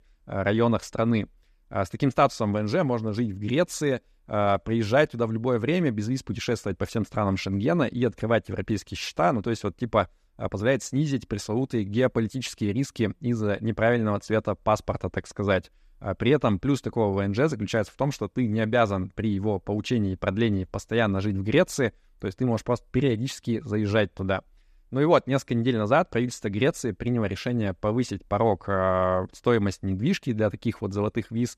районах страны. С таким статусом в НЖ можно жить в Греции, приезжать туда в любое время, без виз путешествовать по всем странам Шенгена и открывать европейские счета, ну, то есть, вот, типа, позволяет снизить пресловутые геополитические риски из-за неправильного цвета паспорта, так сказать. При этом плюс такого ВНЖ заключается в том, что ты не обязан при его получении и продлении постоянно жить в Греции. То есть ты можешь просто периодически заезжать туда. Ну, и вот, несколько недель назад правительство Греции приняло решение повысить порог э, стоимости недвижки для таких вот золотых виз